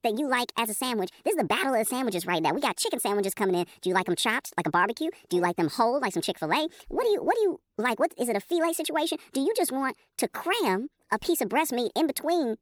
that you like as a sandwich, this is the battle of the sandwiches right now. We got chicken sandwiches coming in. Do you like them chopped like a barbecue? Do you mm-hmm. like them whole like some Chick Fil A? What do you? What do you? Like, what is it a filet situation? Do you just want to cram a piece of breast meat in between